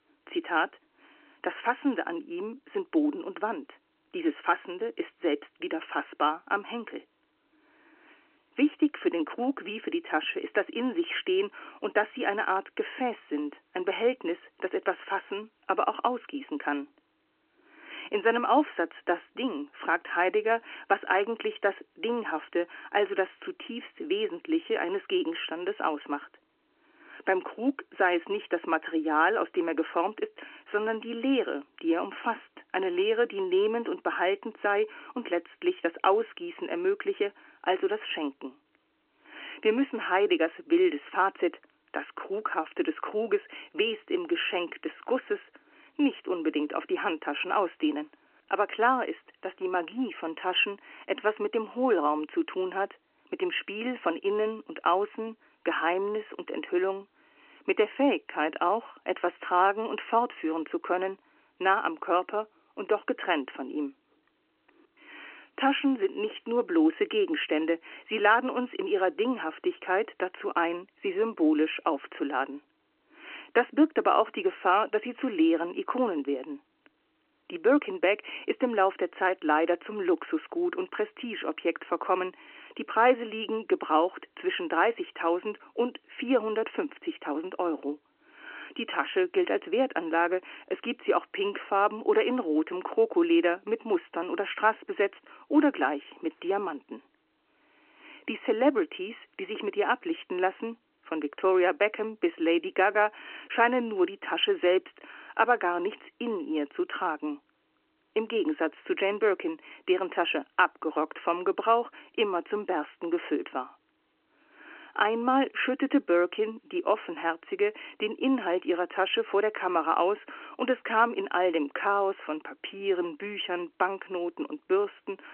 Zitat. Das Fassende an ihm sind Boden und Wand. Dieses Fassende ist selbst wieder fassbar am Henkel. Wichtig für den Krug wie für die Tasche ist das In sich stehen und dass sie eine Art Gefäß sind, ein Behältnis, das etwas fassen, aber auch ausgießen kann. In seinem Aufsatz Das Ding fragt Heidegger, was eigentlich das Dinghafte, also das zutiefst Wesentliche eines Gegenstandes ausmacht. Beim Krug sei es nicht das Material, aus dem er geformt ist, sondern die Lehre, die er umfasst. Eine Lehre, die nehmend und behaltend sei und letztlich das Ausgießen ermögliche, also das Schenken. Wir müssen Heideggers wildes Fazit, das krughafte des Kruges, wächst im Geschenk des Gusses, nicht unbedingt auf die Handtaschen ausdehnen. Aber klar ist, dass die Magie von Taschen etwas mit dem Hohlraum zu tun hat, mit dem Spiel von innen und außen. Geheimnis und Enthüllung, mit der Fähigkeit auch, etwas tragen und fortführen zu können, nah am Körper und doch getrennt von ihm. Taschen sind nicht nur bloße Gegenstände, sie laden uns in ihrer Dinghaftigkeit dazu ein, sie symbolisch aufzuladen. Das birgt aber auch die Gefahr, dass sie zu leeren Ikonen werden. Die Birkin Bag ist im Lauf der Zeit leider zum Luxusgut und Prestigeobjekt verkommen. Die Preise liegen gebraucht zwischen 30.000 und 450.000 Euro. Die Tasche gilt als Wertanlage. Es gibt sie auch pinkfarben oder in rotem Krokoleder mit Mustern oder Strass besetzt oder gleich mit Diamanten. Die Celebrities, die sich mit ihr ablichten lassen, von Victoria Beckham bis Lady Gaga scheinen nur die Tasche selbst, aber gar nichts in ihr zu tragen. Im Gegensatz zu Jane Birkin, deren Tasche, abgerockt vom Gebrauch, immer zum Bersten gefüllt war. Einmal schüttete Birkin, die Offenherzige, den Inhalt ihrer Tasche vor der Kamera aus und es kam in all dem Chaos von Papieren, Büchern, Banknoten und Bürsten